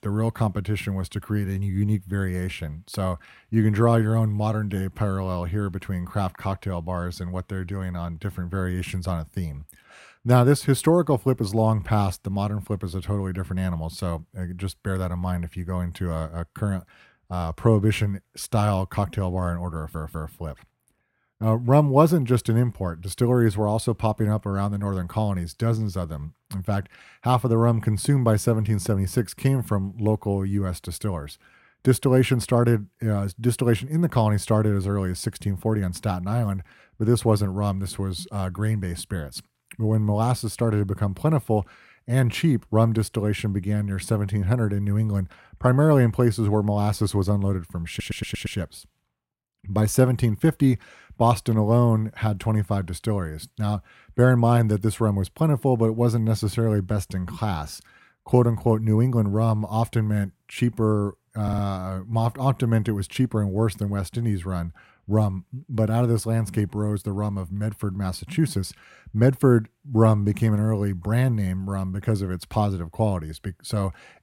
The real competition was to create a unique variation. So you can draw your own modern day parallel here between craft cocktail bars and what they're doing on different variations on a theme. Now, this historical flip is long past. The modern flip is a totally different animal. So just bear that in mind if you go into a, a current uh, prohibition style cocktail bar and order a flip. Now, rum wasn't just an import, distilleries were also popping up around the northern colonies, dozens of them. In fact, half of the rum consumed by seventeen seventy six came from local u s distillers. Distillation started uh, distillation in the colony started as early as sixteen forty on Staten Island, but this wasn't rum this was uh, grain based spirits. But when molasses started to become plentiful and cheap, rum distillation began near seventeen hundred in New England, primarily in places where molasses was unloaded from ships by seventeen fifty Boston alone had 25 distilleries. Now, bear in mind that this rum was plentiful, but it wasn't necessarily best in class. "Quote unquote New England rum" often meant cheaper. Uh, often meant it was cheaper and worse than West Indies rum, rum. But out of this landscape rose the rum of Medford, Massachusetts. Medford rum became an early brand name rum because of its positive qualities. So